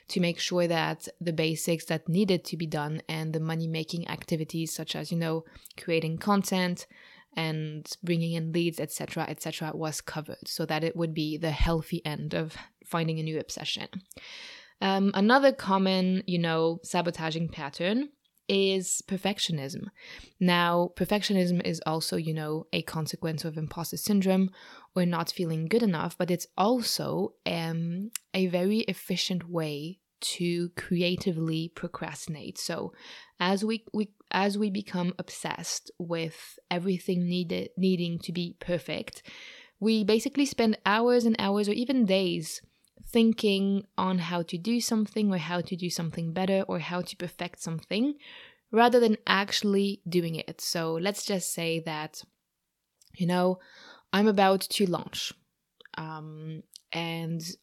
to make sure that the basics that needed to be done and the money making activities such as you know creating content and bringing in leads etc etc was covered so that it would be the healthy end of finding a new obsession um, another common you know sabotaging pattern is perfectionism. Now, perfectionism is also, you know, a consequence of imposter syndrome or not feeling good enough. But it's also um, a very efficient way to creatively procrastinate. So, as we, we as we become obsessed with everything needed needing to be perfect, we basically spend hours and hours, or even days thinking on how to do something or how to do something better or how to perfect something rather than actually doing it. So let's just say that you know I'm about to launch um, and